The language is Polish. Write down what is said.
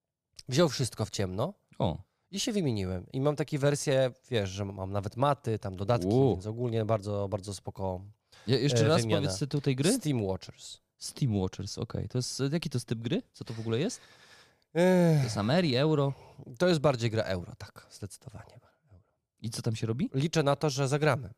Wziął wszystko w ciemno. O. I się wymieniłem. I mam takie wersje, wiesz, że mam nawet maty, tam dodatki, wow. więc ogólnie bardzo, bardzo spoko ja, Jeszcze e, raz, powiedz tytuł tej gry? Steam Watchers. Steam Watchers, okej. Okay. Jaki to jest typ gry? Co to w ogóle jest? Ech. To jest Ameri, Euro. To jest bardziej gra Euro, tak, zdecydowanie. Euro. I co tam się robi? Liczę na to, że zagramy.